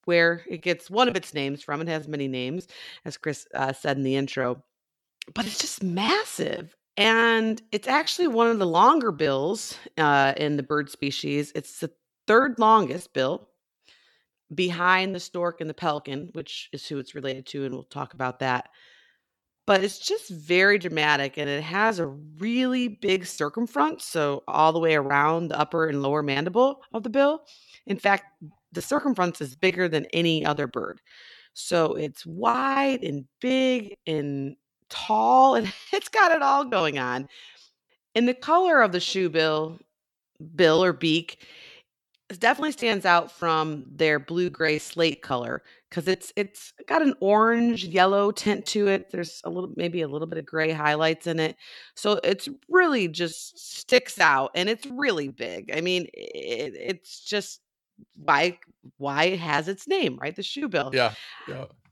where it gets one of its names from it has many names as chris uh, said in the intro but it's just massive and it's actually one of the longer bills uh, in the bird species it's the Third longest bill, behind the stork and the pelican, which is who it's related to, and we'll talk about that. But it's just very dramatic and it has a really big circumfront. So all the way around the upper and lower mandible of the bill. In fact, the circumfront is bigger than any other bird. So it's wide and big and tall, and it's got it all going on. And the color of the shoe bill, bill or beak. It definitely stands out from their blue-gray slate color cuz it's it's got an orange yellow tint to it. There's a little maybe a little bit of gray highlights in it. So it's really just sticks out and it's really big. I mean, it, it's just why why it has its name, right? The shoe bill. Yeah. yeah.